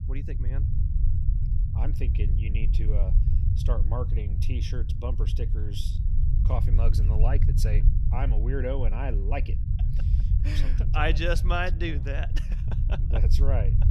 what do you think man i'm thinking you need to uh start marketing t-shirts bumper stickers coffee mugs and the like that say i'm a weirdo and i like it or something i that. just might so, do that that's right